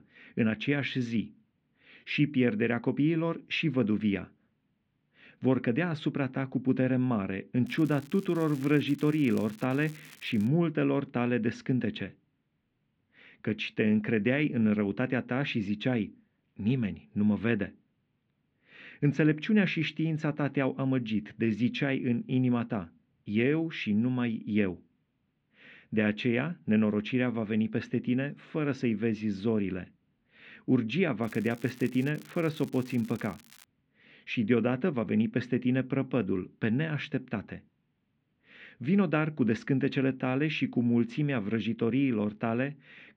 în aceeași zi, și pierderea copiilor și văduvia vor cădea asupra ta cu putere mare, în ciuda tuturor vrăjitoriilor tale și multelor tale de scântece. Căci te încredeai în răutatea ta și ziceai, nimeni nu mă vede. Înțelepciunea și știința ta te-au amăgit de ziceai în inima ta, eu și numai eu. De aceea, nenorocirea va veni peste tine fără să-i vezi zorile. Urgia va cădea peste tine fără să o poți împăca și deodată va veni peste tine prăpădul, pe neașteptate. Vino dar cu descântecele tale și cu mulțimea vrăjitoriilor tale,